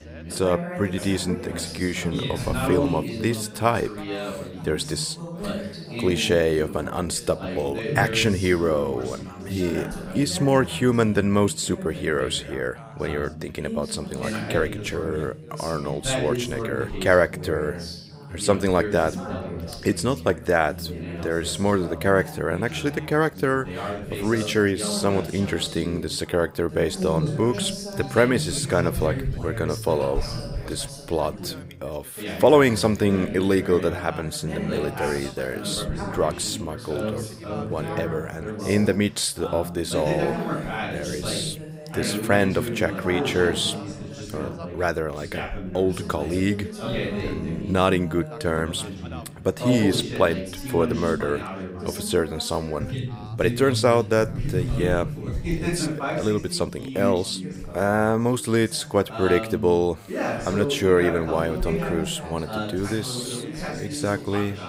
It's a pretty decent execution of a film of this type. There's this cliche of an unstoppable action hero, and he is more human than most superheroes here. When you're thinking about something like a caricature, Arnold Schwarzenegger character or something like that. It's not like that. There's more to the character and actually the character of Reacher is somewhat interesting. This is a character based on books. The premise is kind of like we're going to follow this plot of following something illegal that happens in the military. There's drugs smuggled or whatever and in the midst of this all there is this friend of Jack Reacher's or rather like an old colleague they're not in good terms. But he is blamed for the murder of a certain someone. But it turns out that uh, yeah, it's a little bit something else. Uh, mostly it's quite predictable. I'm not sure even why Tom Cruise wanted to do this exactly.